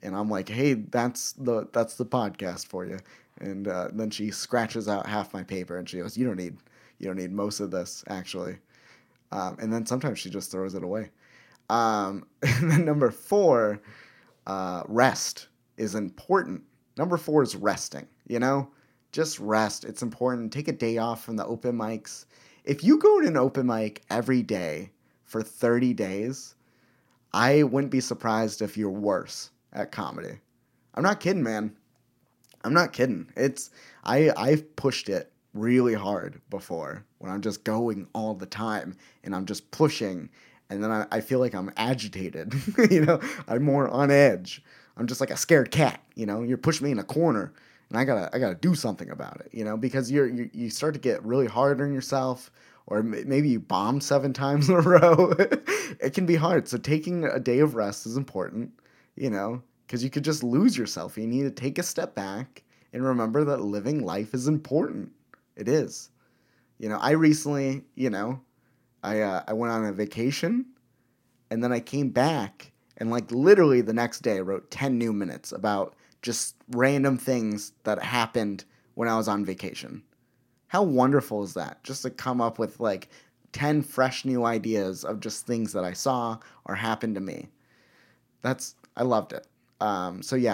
and I'm like, "Hey, that's the that's the podcast for you." And uh, then she scratches out half my paper and she goes, "You don't need you don't need most of this actually," uh, and then sometimes she just throws it away. Um, and then number four, uh, rest is important. Number four is resting. You know, just rest. It's important. Take a day off from the open mics. If you go to an open mic every day for thirty days, I wouldn't be surprised if you're worse at comedy. I'm not kidding, man. I'm not kidding. It's I. I've pushed it really hard before when I'm just going all the time and I'm just pushing. And then I, I feel like I'm agitated, you know. I'm more on edge. I'm just like a scared cat, you know. You're pushing me in a corner, and I gotta, I gotta do something about it, you know. Because you're, you're, you start to get really hard on yourself, or maybe you bomb seven times in a row. it can be hard. So taking a day of rest is important, you know. Because you could just lose yourself. You need to take a step back and remember that living life is important. It is, you know. I recently, you know. I uh, I went on a vacation, and then I came back and like literally the next day I wrote ten new minutes about just random things that happened when I was on vacation. How wonderful is that? Just to come up with like ten fresh new ideas of just things that I saw or happened to me. That's I loved it. Um, so